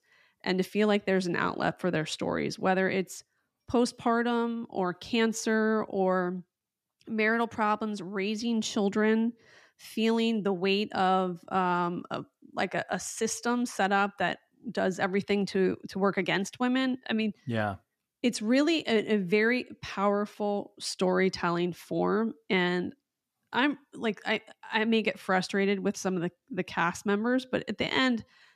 and to feel like there's an outlet for their stories, whether it's postpartum or cancer or marital problems, raising children, feeling the weight of um, a, like a, a system set up that does everything to to work against women. I mean, yeah. It's really a, a very powerful storytelling form and I'm like I I may get frustrated with some of the the cast members, but at the end